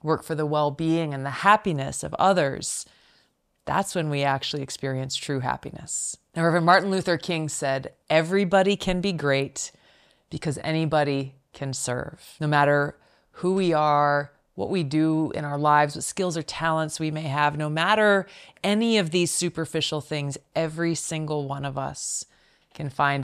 work for the well being and the happiness of others, that's when we actually experience true happiness. Now, Reverend Martin Luther King said, Everybody can be great because anybody can serve. No matter who we are, what we do in our lives, what skills or talents we may have, no matter any of these superficial things, every single one of us can find